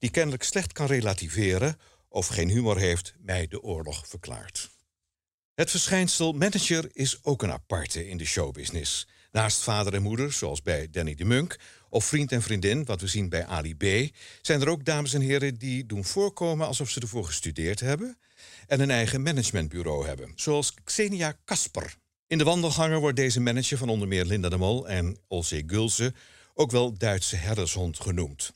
kennelijk slecht kan relativeren of geen humor heeft, mij de oorlog verklaard. Het verschijnsel manager is ook een aparte in de showbusiness. Naast vader en moeder, zoals bij Danny de Munk, of vriend en vriendin, wat we zien bij Ali B, zijn er ook dames en heren die doen voorkomen alsof ze ervoor gestudeerd hebben en een eigen managementbureau hebben, zoals Xenia Kasper. In de wandelgangen wordt deze manager van onder meer Linda de Mol en Olcay Gülse ook wel Duitse herdershond genoemd.